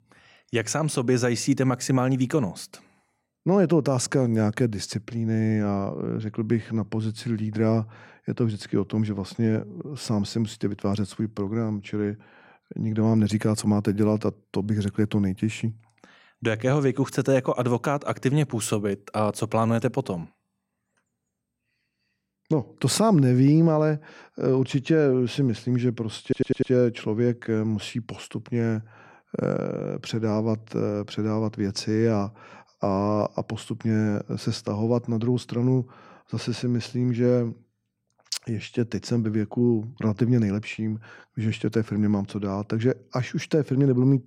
Jak sám sobě zajistíte maximální výkonnost? No je to otázka nějaké disciplíny a řekl bych na pozici lídra, je to vždycky o tom, že vlastně sám si musíte vytvářet svůj program, čili Nikdo vám neříká, co máte dělat, a to bych řekl je to nejtěžší. Do jakého věku chcete jako advokát aktivně působit a co plánujete potom? No, to sám nevím, ale určitě si myslím, že prostě člověk musí postupně předávat, předávat věci a, a, a postupně se stahovat. Na druhou stranu zase si myslím, že ještě teď jsem ve věku relativně nejlepším, že ještě té firmě mám co dát, takže až už té firmě nebudu mít